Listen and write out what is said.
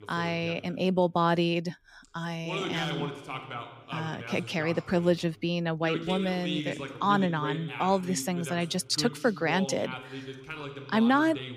I am able-bodied I am uh, carry the privilege of being a white woman on and on all of these things that I just took for granted I'm not,